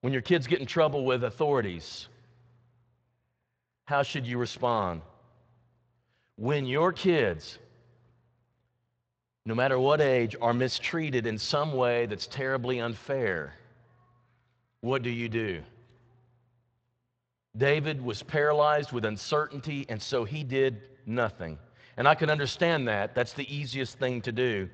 When your kids get in trouble with authorities, how should you respond? When your kids, no matter what age, are mistreated in some way that's terribly unfair, what do you do? David was paralyzed with uncertainty, and so he did nothing. And I can understand that. That's the easiest thing to do.